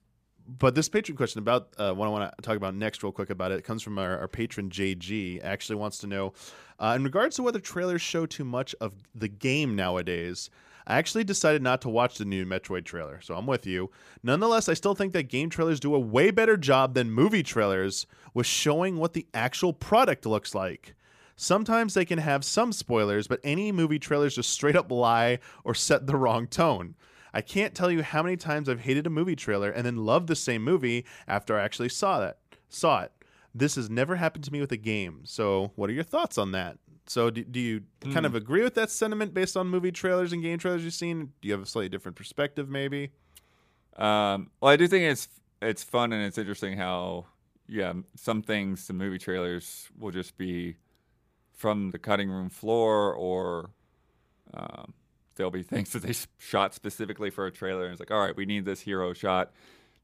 but this patron question about uh, what i want to talk about next real quick about it, it comes from our, our patron jg actually wants to know uh, in regards to whether trailers show too much of the game nowadays i actually decided not to watch the new metroid trailer so i'm with you nonetheless i still think that game trailers do a way better job than movie trailers with showing what the actual product looks like sometimes they can have some spoilers but any movie trailers just straight up lie or set the wrong tone i can't tell you how many times i've hated a movie trailer and then loved the same movie after i actually saw that saw it this has never happened to me with a game so what are your thoughts on that so do, do you mm-hmm. kind of agree with that sentiment based on movie trailers and game trailers you've seen do you have a slightly different perspective maybe um, well i do think it's it's fun and it's interesting how yeah some things the movie trailers will just be from the cutting room floor or um, there'll be things that so they shot specifically for a trailer. And it's like, all right, we need this hero shot.